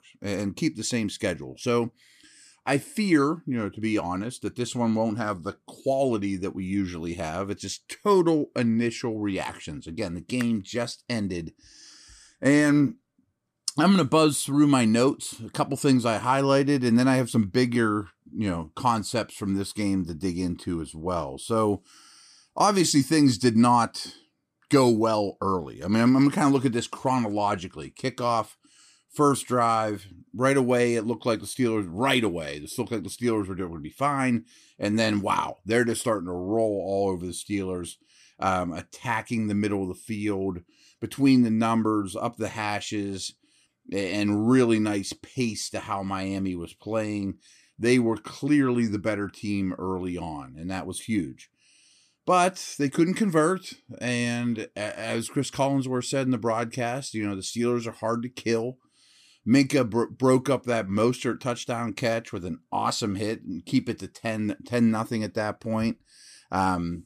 and keep the same schedule. So, I fear, you know, to be honest, that this one won't have the quality that we usually have. It's just total initial reactions. Again, the game just ended. And I'm going to buzz through my notes, a couple things I highlighted, and then I have some bigger you know, concepts from this game to dig into as well. So, obviously, things did not go well early. I mean, I'm, I'm going to kind of look at this chronologically. Kickoff, first drive, right away, it looked like the Steelers, right away, this looked like the Steelers were doing be fine. And then, wow, they're just starting to roll all over the Steelers, um, attacking the middle of the field, between the numbers, up the hashes, and really nice pace to how Miami was playing. They were clearly the better team early on, and that was huge. But they couldn't convert. And as Chris Collinsworth said in the broadcast, you know the Steelers are hard to kill. Minka bro- broke up that Mostert touchdown catch with an awesome hit and keep it to 10 nothing at that point. Um,